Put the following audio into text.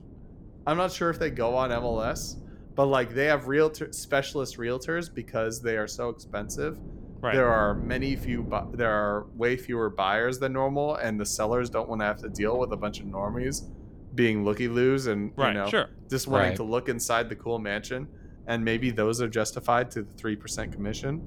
I'm not sure if they go on MLS, but like they have realtor specialist realtors because they are so expensive. Right. There are many few but there are way fewer buyers than normal, and the sellers don't want to have to deal with a bunch of normies being looky-loos and right you know sure just wanting right. to look inside the cool mansion. And maybe those are justified to the three percent commission